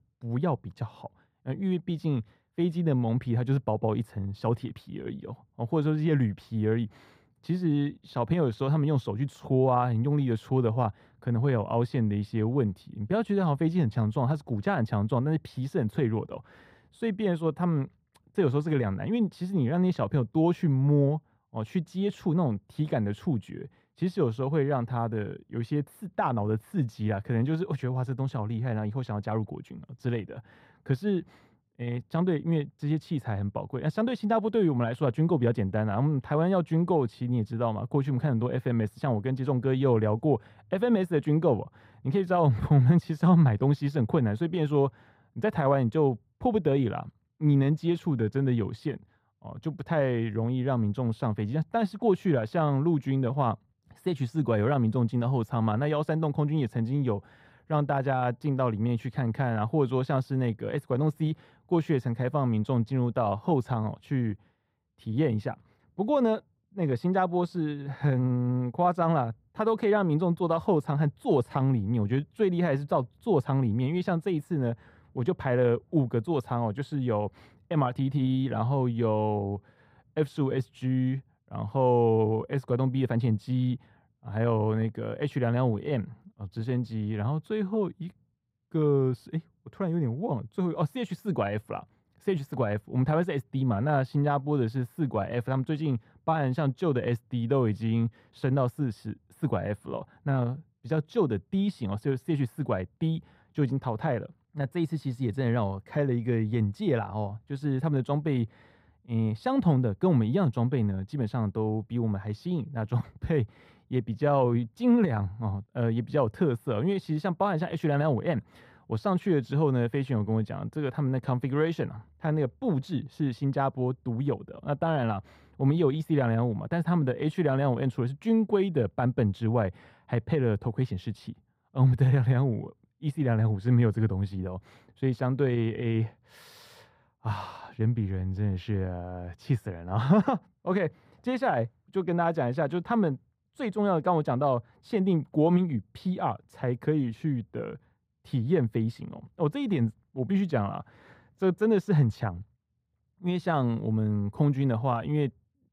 不要比较好，因为毕竟。飞机的蒙皮，它就是薄薄一层小铁皮而已哦、喔，或者说是一些铝皮而已。其实小朋友有时候他们用手去搓啊，很用力的搓的话，可能会有凹陷的一些问题。你不要觉得好像飞机很强壮，它是骨架很强壮，但是皮是很脆弱的、喔。所以，变成说他们这有时候是个两难，因为其实你让那些小朋友多去摸哦、喔，去接触那种体感的触觉，其实有时候会让他的有一些刺大脑的刺激啊，可能就是我、哦、觉得哇，这东西好厉害然后以后想要加入国军啊之类的。可是。诶，相对因为这些器材很宝贵，那相对新加坡对于我们来说啊，军购比较简单啊。我、嗯、们台湾要军购，其实你也知道嘛，过去我们看很多 FMS，像我跟杰仲哥也有聊过 FMS 的军购、哦，你可以知道我们其实要买东西是很困难，所以变说你在台湾你就迫不得已了，你能接触的真的有限哦，就不太容易让民众上飞机。但是过去了，像陆军的话。C H 四馆有让民众进到后舱嘛？那幺三栋空军也曾经有让大家进到里面去看看啊，或者说像是那个 S 馆栋 C 过去也曾开放民众进入到后舱哦、喔，去体验一下。不过呢，那个新加坡是很夸张了，它都可以让民众坐到后舱和座舱里面。我觉得最厉害是到座舱里面，因为像这一次呢，我就排了五个座舱哦、喔，就是有 MRTT，然后有 F 五 SG。然后 S 拐动 B 的反潜机，还有那个 H 两两五 M 直升机，然后最后一个是哎，我突然有点忘了，最后哦 C H 四拐 F 啦 c H 四拐 F，我们台湾是 S D 嘛，那新加坡的是四拐 F，他们最近八岸上旧的 S D 都已经升到四十四拐 F 了，那比较旧的 D 型哦，就 C H 四拐 D 就已经淘汰了。那这一次其实也真的让我开了一个眼界啦哦，就是他们的装备。嗯，相同的跟我们一样的装备呢，基本上都比我们还新。那装备也比较精良哦，呃，也比较有特色。因为其实像包含像 H 两两五 N，我上去了之后呢，飞行员跟我讲，这个他们的 configuration 啊，他那个布置是新加坡独有的。那当然了，我们有 E C 两两五嘛，但是他们的 H 两两五 N 除了是军规的版本之外，还配了头盔显示器，而、呃、我们的两两五 E C 两两五是没有这个东西的、哦，所以相对 A。诶啊，人比人真的是气、呃、死人了。OK，接下来就跟大家讲一下，就是他们最重要的，刚,刚我讲到限定国民与 PR 才可以去的体验飞行哦。我、哦、这一点我必须讲了、啊，这真的是很强，因为像我们空军的话，因为